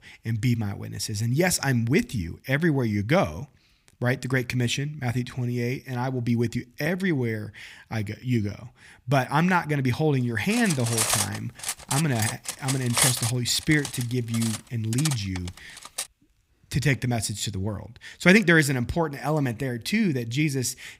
and be my witnesses. And yes, I'm with you everywhere you go, right? The Great Commission, Matthew 28, and I will be with you everywhere I go, you go. But I'm not going to be holding your hand the whole time. I'm gonna I'm gonna entrust the Holy Spirit to give you and lead you to take the message to the world. So I think there is an important element there too that Jesus